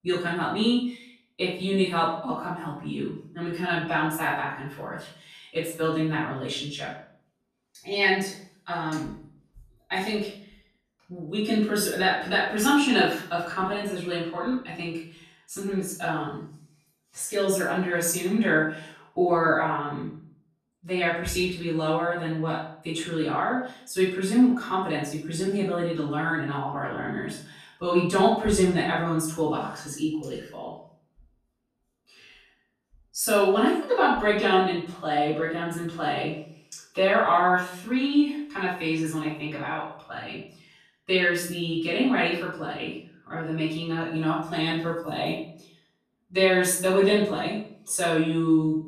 you'll come help me if you need help i'll come help you and we kind of bounce that back and forth it's building that relationship and um i think we can pres that that presumption of of competence is really important i think sometimes um skills are under assumed or or um they are perceived to be lower than what they truly are. So we presume competence. We presume the ability to learn in all of our learners, but we don't presume that everyone's toolbox is equally full. So when I think about breakdown in play, breakdowns in play, there are three kind of phases when I think about play. There's the getting ready for play, or the making a you know a plan for play. There's the within play. So you